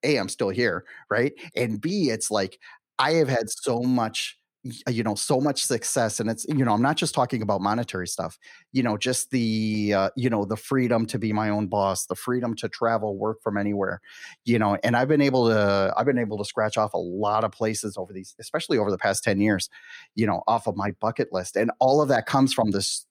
a I'm still here, right? And B, it's like I have had so much, you know, so much success. And it's, you know, I'm not just talking about monetary stuff, you know, just the, uh, you know, the freedom to be my own boss, the freedom to travel, work from anywhere, you know. And I've been able to, I've been able to scratch off a lot of places over these, especially over the past ten years, you know, off of my bucket list. And all of that comes from this,